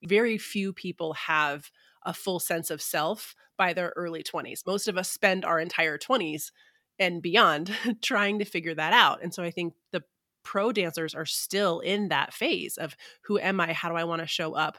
very few people have a full sense of self by their early 20s. Most of us spend our entire 20s and beyond trying to figure that out. And so I think the pro dancers are still in that phase of who am I? How do I want to show up?